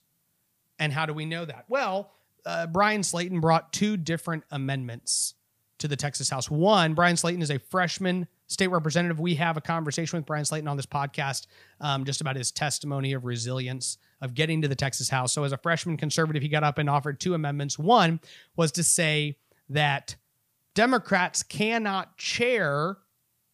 And how do we know that? Well, uh, Brian Slayton brought two different amendments to the Texas House. One, Brian Slayton is a freshman state representative. We have a conversation with Brian Slayton on this podcast um, just about his testimony of resilience. Of getting to the Texas House. So, as a freshman conservative, he got up and offered two amendments. One was to say that Democrats cannot chair